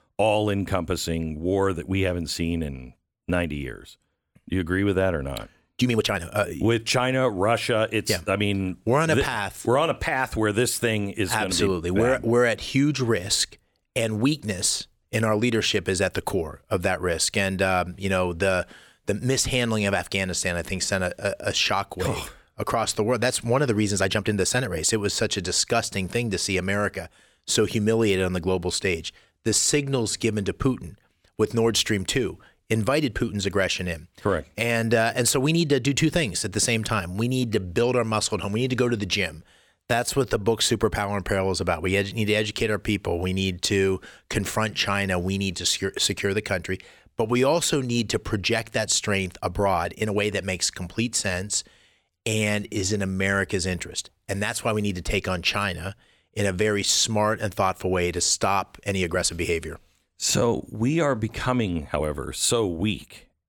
All encompassing war that we haven't seen in 90 years. Do you agree with that or not? Do you mean with China? Uh, with China, Russia, it's, yeah. I mean, we're on a path. Th- we're on a path where this thing is going to be. Absolutely. We're, we're at huge risk, and weakness in our leadership is at the core of that risk. And, um, you know, the, the mishandling of Afghanistan, I think, sent a, a, a shockwave oh. across the world. That's one of the reasons I jumped into the Senate race. It was such a disgusting thing to see America so humiliated on the global stage. The signals given to Putin with Nord Stream 2 invited Putin's aggression in. Correct. And uh, and so we need to do two things at the same time. We need to build our muscle at home, we need to go to the gym. That's what the book Superpower and Parallels is about. We ed- need to educate our people, we need to confront China, we need to sc- secure the country. But we also need to project that strength abroad in a way that makes complete sense and is in America's interest. And that's why we need to take on China. In a very smart and thoughtful way to stop any aggressive behavior. So we are becoming, however, so weak,